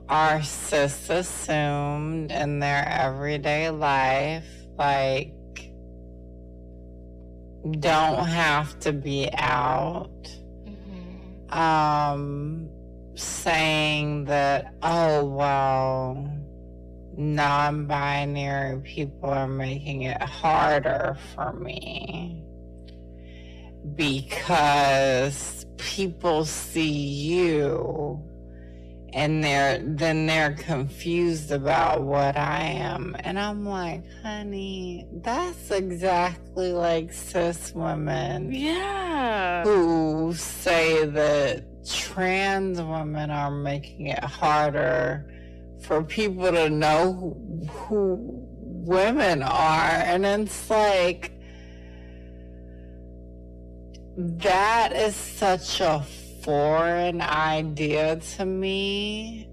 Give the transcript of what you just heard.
are cis assumed in their everyday life, like don't have to be out mm-hmm. um, saying that, oh, well, non binary people are making it harder for me because people see you and they then they're confused about what I am and I'm like, "Honey, that's exactly like cis women." Yeah. Who say that trans women are making it harder for people to know who, who women are. And it's like that is such a foreign idea to me